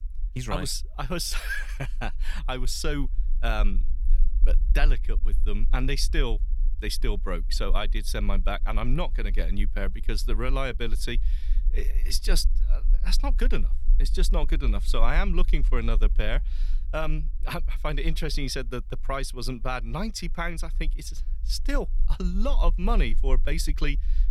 he's right. I was, I was, I was so, um, but delicate with them, and they still, they still broke. So I did send mine back, and I'm not going to get a new pair because the reliability, is just uh, that's not good enough. It's just not good enough. So I am looking for another pair. Um, I, I find it interesting. You said that the price wasn't bad. Ninety pounds, I think, it's still a lot of money for basically